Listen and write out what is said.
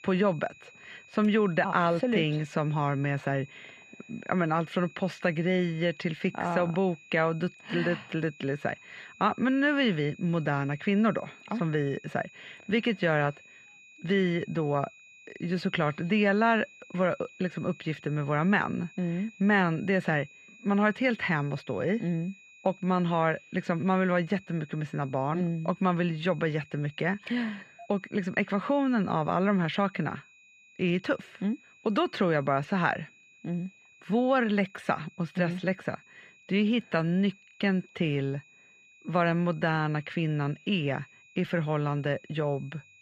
på jobbet, som gjorde ja, allting som har med... så här, men, allt från att posta grejer till fixa ah. och boka. och dut, dut, dut, dut, dut, så här. Ja, Men nu är vi moderna kvinnor då, ah. som vi, så här, vilket gör att vi då ju såklart delar våra liksom, uppgifter med våra män. Mm. Men det är så här, man har ett helt hem att stå i mm. och man, har, liksom, man vill vara jättemycket med sina barn mm. och man vill jobba jättemycket. och, liksom, ekvationen av alla de här sakerna är tuff, mm. och då tror jag bara så här... Mm. Vår läxa och stressläxa det är att hitta nyckeln till vad den moderna kvinnan är i förhållande jobb,